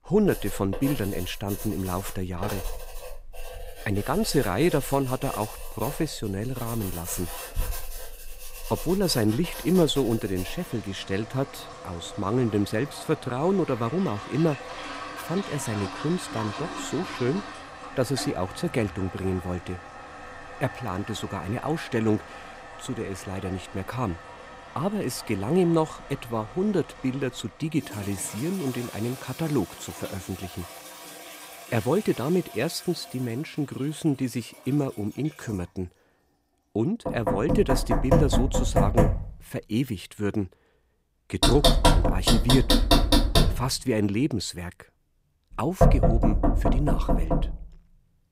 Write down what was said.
Hunderte von Bildern entstanden im Lauf der Jahre. Eine ganze Reihe davon hat er auch professionell rahmen lassen. Obwohl er sein Licht immer so unter den Scheffel gestellt hat, aus mangelndem Selbstvertrauen oder warum auch immer, fand er seine Kunst dann doch so schön, dass er sie auch zur Geltung bringen wollte. Er plante sogar eine Ausstellung, zu der es leider nicht mehr kam. Aber es gelang ihm noch, etwa hundert Bilder zu digitalisieren und in einem Katalog zu veröffentlichen. Er wollte damit erstens die Menschen grüßen, die sich immer um ihn kümmerten, und er wollte, dass die Bilder sozusagen verewigt würden, gedruckt und archiviert, fast wie ein Lebenswerk, aufgehoben für die Nachwelt.